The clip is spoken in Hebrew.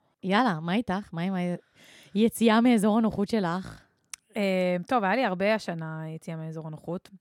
יאללה, מה איתך? מה עם היציאה מאזור הנוחות שלך? טוב, היה לי הרבה השנה יציאה מאזור הנוחות.